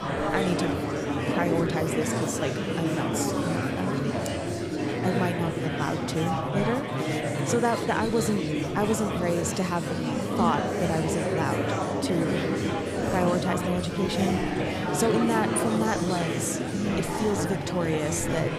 I need to prioritize this cuz like I'm not I'm not um I might not be allowed to later. So that that I wasn't I wasn't raised to have the thought that I was allowed to prioritize my education. So in that from that lens, mm. it feels victorious that